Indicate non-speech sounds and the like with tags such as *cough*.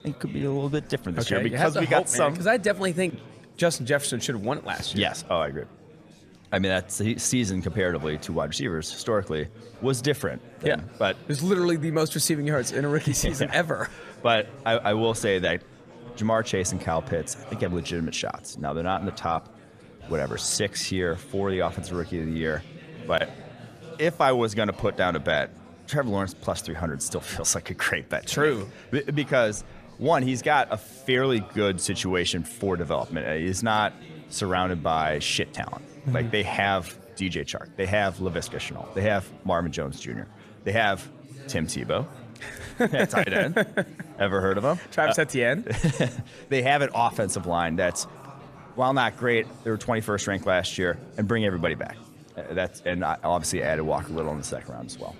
it could be a little bit different this okay. year because we hope, got man. some. Because I definitely think Justin Jefferson should have won it last year. Yes. Oh, I agree. I mean, that season comparatively to wide receivers historically was different. Than, yeah, but it was literally the most receiving yards in a rookie season *laughs* yeah. ever. But I, I will say that Jamar Chase and Cal Pitts, I think, have legitimate shots. Now they're not in the top whatever six here for the offensive rookie of the year. But if I was going to put down a bet. Trevor Lawrence plus three hundred still feels like a great bet. True, B- because one, he's got a fairly good situation for development. He's not surrounded by shit talent. Mm-hmm. Like they have DJ Chark, they have Lavisca Chanel, they have Marvin Jones Jr., they have Tim Tebow, *laughs* *at* tight end. *laughs* Ever heard of him? Travis Etienne. Uh, *laughs* they have an offensive line that's, while not great, they were twenty first ranked last year. And bring everybody back. Uh, that's and I, obviously I added Walker Little in the second round as well